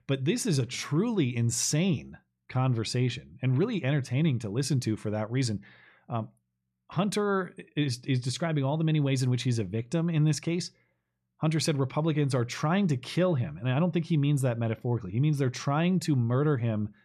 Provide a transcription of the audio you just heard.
But this is a truly insane conversation and really entertaining to listen to for that reason. Um, Hunter is, is describing all the many ways in which he's a victim in this case. Hunter said Republicans are trying to kill him. And I don't think he means that metaphorically. He means they're trying to murder him